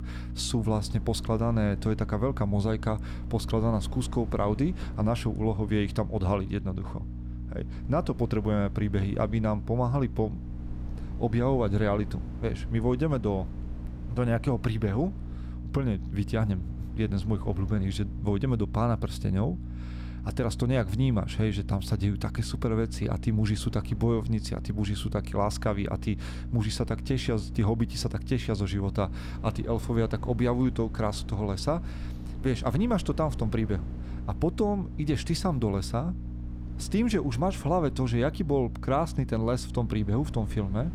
sú vlastne poskladané, to je taká veľká mozaika poskladaná s kúskou pravdy a našou úlohou je ich tam odhaliť jednoducho. Hej. Na to potrebujeme príbehy, aby nám pomáhali po objavovať realitu. Vieš, my vojdeme do, do nejakého príbehu, úplne vyťahnem jeden z mojich obľúbených, že vojdeme do pána prsteňov a teraz to nejak vnímaš, hej, že tam sa dejú také super veci a tí muži sú takí bojovníci a tí muži sú takí láskaví a tí muži sa tak tešia, tí hobiti sa tak tešia zo života a tí elfovia tak objavujú tú krásu toho lesa. Vieš, a vnímaš to tam v tom príbehu. A potom ideš ty sám do lesa s tým, že už máš v hlave to, že aký bol krásny ten les v tom príbehu, v tom filme